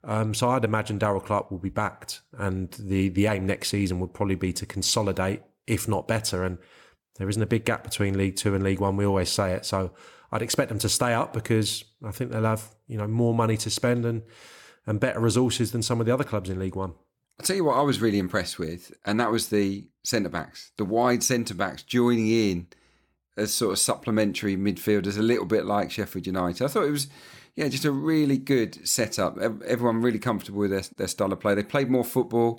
Um, so I'd imagine Daryl Clark will be backed, and the the aim next season would probably be to consolidate, if not better. And there isn't a big gap between League Two and League One. We always say it, so I'd expect them to stay up because I think they'll have you know more money to spend and and better resources than some of the other clubs in League One. I will tell you what, I was really impressed with, and that was the centre backs, the wide centre backs joining in as sort of supplementary midfielders, a little bit like Sheffield United. I thought it was yeah just a really good setup everyone really comfortable with their, their style of play they played more football